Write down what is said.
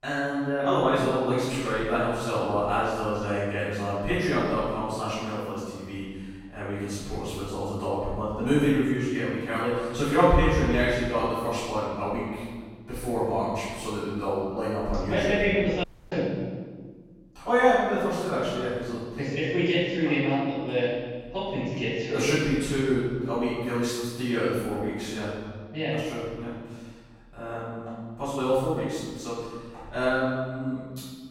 and uh, otherwise, though, like subscribe. That helps us out a lot. As does uh, getting us on Patreon.com/slash/MailFuzzTV. Uh, we can support us for as little as a dollar per month. The movie reviews you get a week early. So if you're on Patreon, you actually got the first one a week before March, so that they would all line up on YouTube. Maybe even the first two. Oh yeah, maybe the first two actually. Yeah, because if, if we get through the amount that we're hoping to get through, there should be two a week, at least three out of the four weeks. Yeah. Yeah, that's true. Yeah. Um, possibly all four weeks so um